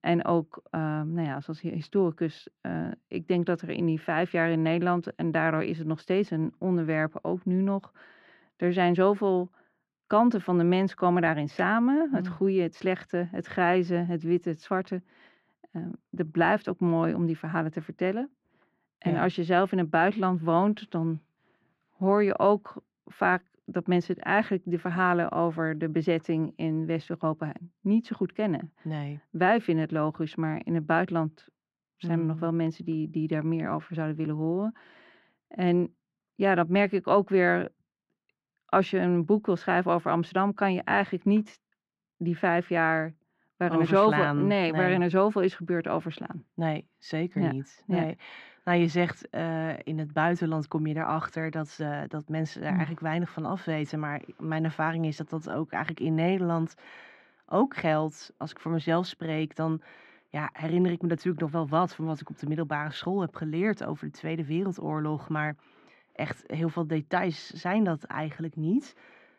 en ook, uh, nou ja, zoals historicus, uh, ik denk dat er in die vijf jaar in Nederland, en daardoor is het nog steeds een onderwerp, ook nu nog, er zijn zoveel kanten van de mens komen daarin samen. Hmm. Het goede, het slechte, het grijze, het witte, het zwarte. Het uh, blijft ook mooi om die verhalen te vertellen. Nee. En als je zelf in het buitenland woont, dan hoor je ook vaak dat mensen eigenlijk de verhalen over de bezetting in West-Europa niet zo goed kennen. Nee. Wij vinden het logisch, maar in het buitenland zijn mm-hmm. er nog wel mensen die, die daar meer over zouden willen horen. En ja, dat merk ik ook weer. Als je een boek wil schrijven over Amsterdam, kan je eigenlijk niet die vijf jaar. Waarin er, zoveel, nee, nee. waarin er zoveel is gebeurd, overslaan. Nee, zeker niet. Ja. Nee. Ja. Nou, je zegt, uh, in het buitenland kom je erachter... dat, uh, dat mensen er hm. eigenlijk weinig van afweten. Maar mijn ervaring is dat dat ook eigenlijk in Nederland ook geldt. Als ik voor mezelf spreek, dan ja, herinner ik me natuurlijk nog wel wat... van wat ik op de middelbare school heb geleerd over de Tweede Wereldoorlog. Maar echt heel veel details zijn dat eigenlijk niet...